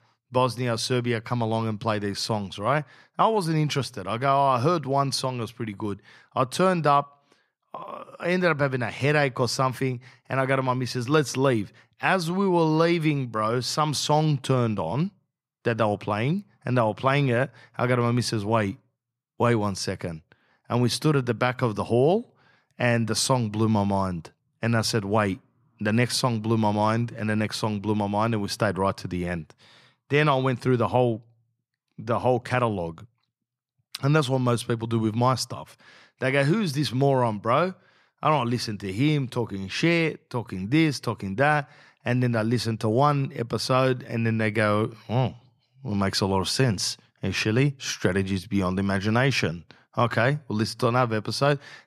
Bosnia, Serbia. Come along and play these songs, right? I wasn't interested. I go, oh, I heard one song that was pretty good. I turned up. I ended up having a headache or something. And I go to my missus, Let's leave. As we were leaving, bro, some song turned on that they were playing and they were playing it. I go to my missus, Wait, wait one second. And we stood at the back of the hall, and the song blew my mind. And I said, "Wait." The next song blew my mind, and the next song blew my mind, and we stayed right to the end. Then I went through the whole, the whole catalog, and that's what most people do with my stuff. They go, "Who's this moron, bro?" I don't listen to him talking shit, talking this, talking that, and then I listen to one episode, and then they go, "Oh, well, it makes a lot of sense." Actually, strategies beyond imagination. Okay. we well, this is to another episode.